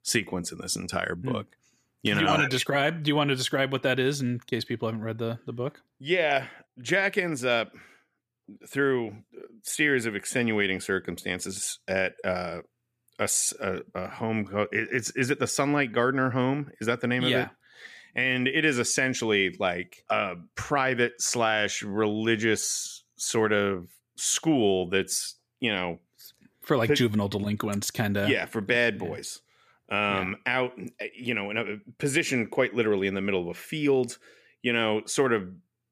sequence in this entire book mm-hmm. you do know? you want to describe do you want to describe what that is in case people haven't read the, the book yeah Jack ends up through a series of extenuating circumstances at uh, a, a, a home co- it's, is it the sunlight gardener home is that the name of yeah. it and it is essentially like a private slash religious sort of school that's you know for like pit- juvenile delinquents kind of yeah for bad boys. Yeah. Um, out, you know, in a position quite literally in the middle of a field, you know, sort of